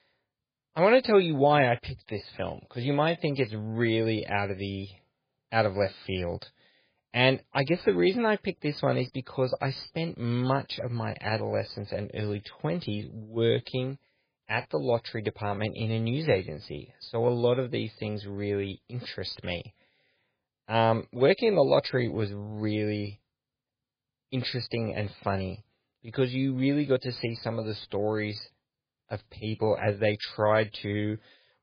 I want to tell you why I picked this film because you might think it's really out of the out of left field. And I guess the reason I picked this one is because I spent much of my adolescence and early 20s working at the lottery department in a news agency. So a lot of these things really interest me. Um, working in the lottery was really interesting and funny because you really got to see some of the stories of people as they tried to